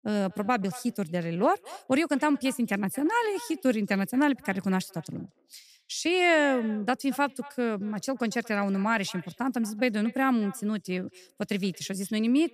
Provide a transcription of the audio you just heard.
probabil hituri de ale ori eu cântam piese internaționale, hituri internaționale pe care le cunoaște toată lumea. Și dat fiind faptul că acel concert era unul mare și important, am zis, băi, noi nu prea am ținut potrivite. și au zis, nu